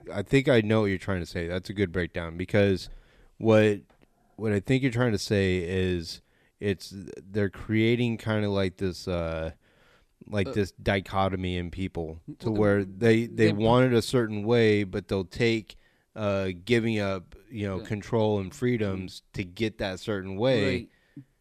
I think I know what you're trying to say. That's a good breakdown because what what I think you're trying to say is it's they're creating kind of like this uh, like uh, this dichotomy in people to the, where they they, they want it a certain way, but they'll take uh, giving up you know yeah. control and freedoms mm-hmm. to get that certain way. Right.